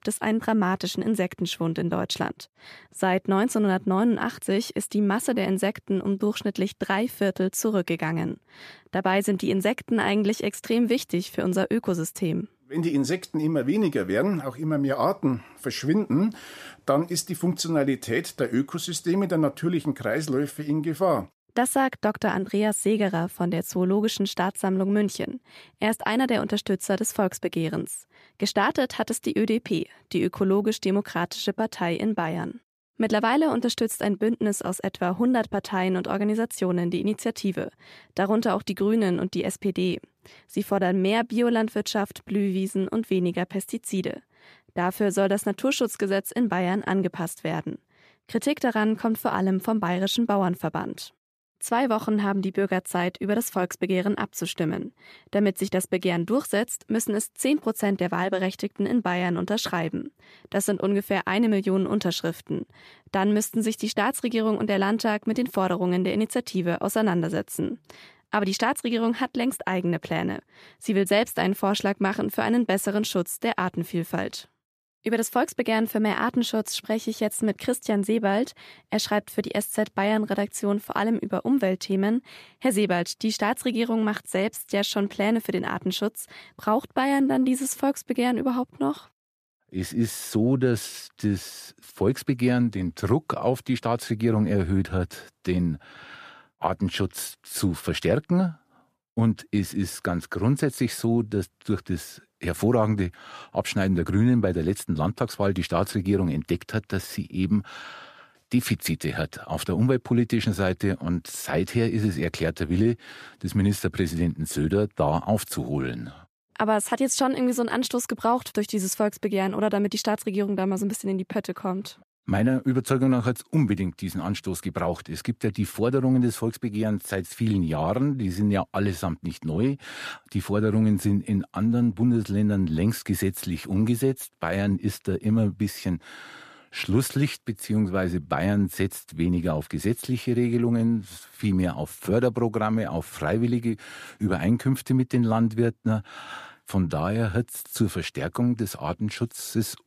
es einen dramatischen Insektenschwund in Deutschland. Seit 1989 ist die Masse der Insekten um durchschnittlich drei Viertel zurückgegangen. Dabei sind die Insekten eigentlich extrem wichtig für unser Ökosystem. Wenn die Insekten immer weniger werden, auch immer mehr Arten verschwinden, dann ist die Funktionalität der Ökosysteme der natürlichen Kreisläufe in Gefahr. Das sagt Dr. Andreas Segerer von der Zoologischen Staatssammlung München. Er ist einer der Unterstützer des Volksbegehrens. Gestartet hat es die ÖDP, die ökologisch-demokratische Partei in Bayern. Mittlerweile unterstützt ein Bündnis aus etwa 100 Parteien und Organisationen die Initiative, darunter auch die Grünen und die SPD. Sie fordern mehr Biolandwirtschaft, Blühwiesen und weniger Pestizide. Dafür soll das Naturschutzgesetz in Bayern angepasst werden. Kritik daran kommt vor allem vom Bayerischen Bauernverband. Zwei Wochen haben die Bürger Zeit, über das Volksbegehren abzustimmen. Damit sich das Begehren durchsetzt, müssen es zehn Prozent der Wahlberechtigten in Bayern unterschreiben. Das sind ungefähr eine Million Unterschriften. Dann müssten sich die Staatsregierung und der Landtag mit den Forderungen der Initiative auseinandersetzen. Aber die Staatsregierung hat längst eigene Pläne. Sie will selbst einen Vorschlag machen für einen besseren Schutz der Artenvielfalt. Über das Volksbegehren für mehr Artenschutz spreche ich jetzt mit Christian Sebald. Er schreibt für die SZ Bayern Redaktion vor allem über Umweltthemen. Herr Sebald, die Staatsregierung macht selbst ja schon Pläne für den Artenschutz. Braucht Bayern dann dieses Volksbegehren überhaupt noch? Es ist so, dass das Volksbegehren den Druck auf die Staatsregierung erhöht hat, den Artenschutz zu verstärken. Und es ist ganz grundsätzlich so, dass durch das Hervorragende Abschneiden der Grünen bei der letzten Landtagswahl die Staatsregierung entdeckt hat, dass sie eben Defizite hat auf der umweltpolitischen Seite. Und seither ist es erklärter Wille des Ministerpräsidenten Söder, da aufzuholen. Aber es hat jetzt schon irgendwie so einen Anstoß gebraucht durch dieses Volksbegehren, oder? Damit die Staatsregierung da mal so ein bisschen in die Pötte kommt. Meiner Überzeugung nach hat es unbedingt diesen Anstoß gebraucht. Es gibt ja die Forderungen des Volksbegehrens seit vielen Jahren. Die sind ja allesamt nicht neu. Die Forderungen sind in anderen Bundesländern längst gesetzlich umgesetzt. Bayern ist da immer ein bisschen Schlusslicht, beziehungsweise Bayern setzt weniger auf gesetzliche Regelungen, vielmehr auf Förderprogramme, auf freiwillige Übereinkünfte mit den Landwirten. Von daher hat es zur Verstärkung des Artenschutzes